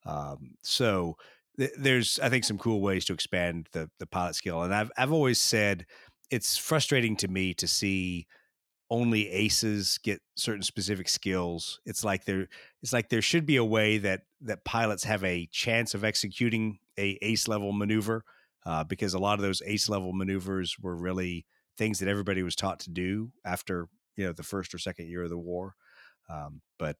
Um, so th- there's I think some cool ways to expand the the pilot skill, and I've I've always said it's frustrating to me to see. Only aces get certain specific skills. It's like there. It's like there should be a way that that pilots have a chance of executing a ace level maneuver, uh, because a lot of those ace level maneuvers were really things that everybody was taught to do after you know the first or second year of the war, um,